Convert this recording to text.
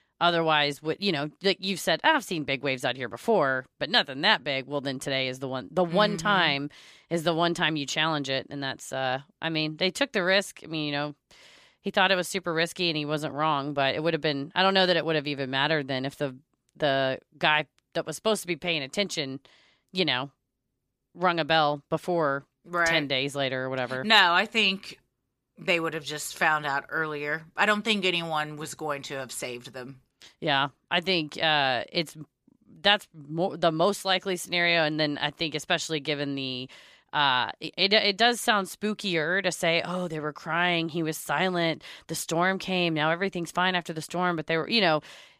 Otherwise, you know, you've said, oh, I've seen big waves out here before, but nothing that big. Well, then today is the one the mm-hmm. one time is the one time you challenge it. And that's uh, I mean, they took the risk. I mean, you know, he thought it was super risky and he wasn't wrong, but it would have been. I don't know that it would have even mattered then if the the guy that was supposed to be paying attention, you know, rung a bell before right. 10 days later or whatever. No, I think they would have just found out earlier. I don't think anyone was going to have saved them. Yeah, I think uh, it's that's mo- the most likely scenario. And then I think, especially given the, uh, it it does sound spookier to say, oh, they were crying. He was silent. The storm came. Now everything's fine after the storm. But they were, you know,